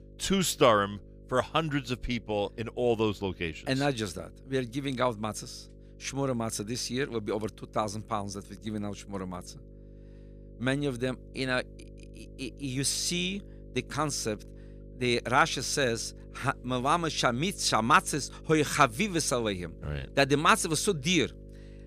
two Starim, for hundreds of people in all those locations. And not just that, we are giving out Matzahs. Shmura Matzah this year will be over 2,000 pounds that we're giving out Shmura Matzah. Many of them, you, know, you see the concept. The Rasha says, right. that the Matzah was so dear